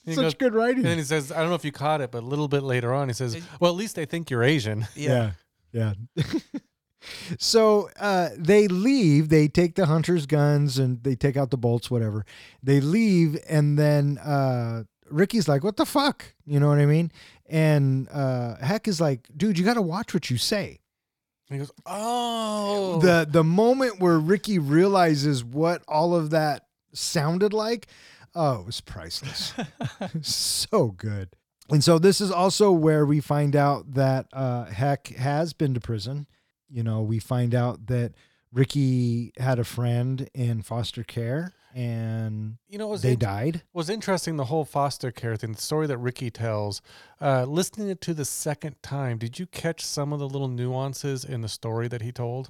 mm-hmm. Such goes, good writing. And then he says, I don't know if you caught it, but a little bit later on, he says, Well, at least they think you're Asian. Yeah. Yeah. yeah. So uh they leave they take the hunters guns and they take out the bolts, whatever they leave and then uh, Ricky's like, what the fuck you know what I mean And uh, heck is like, dude, you gotta watch what you say and He goes oh Damn. the the moment where Ricky realizes what all of that sounded like, oh, it was priceless. so good. And so this is also where we find out that uh, heck has been to prison you know we find out that ricky had a friend in foster care and you know it was they in- died it was interesting the whole foster care thing the story that ricky tells uh, listening to it the second time did you catch some of the little nuances in the story that he told